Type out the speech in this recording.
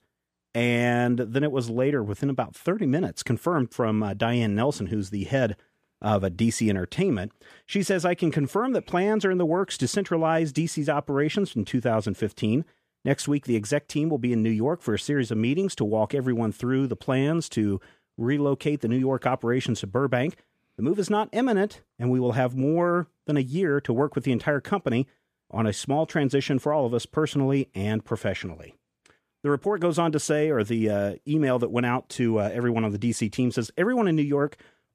and then it was later, within about thirty minutes, confirmed from uh, Diane Nelson, who's the head of a DC Entertainment. She says, "I can confirm that plans are in the works to centralize DC's operations from 2015." Next week, the exec team will be in New York for a series of meetings to walk everyone through the plans to relocate the New York operations to Burbank. The move is not imminent, and we will have more than a year to work with the entire company on a small transition for all of us personally and professionally. The report goes on to say, or the uh, email that went out to uh, everyone on the DC team says, everyone in New York